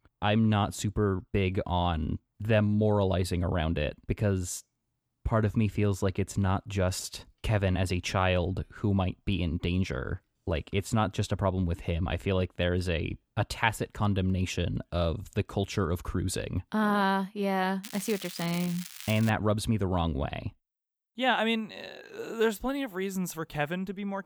I'm not super big on them moralizing around it because part of me feels like it's not just Kevin as a child who might be in danger. Like it's not just a problem with him. I feel like there is a a tacit condemnation of the culture of cruising. Ah, uh, yeah, I see what you're saying, and that rubs me the wrong way. Yeah, I mean, uh, there's plenty of reasons for Kevin to be more